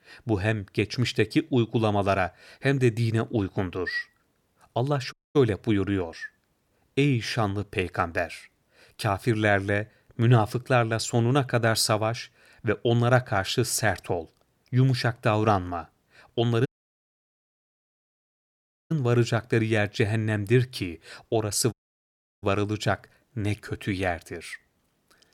Bu hem geçmişteki uygulamalara hem de dine uygundur. Allah şöyle buyuruyor: Ey şanlı peygamber! Kafirlerle, münafıklarla sonuna kadar savaş ve onlara karşı sert ol. Yumuşak davranma. Onların varacakları yer cehennemdir ki orası varılacak ne kötü yerdir.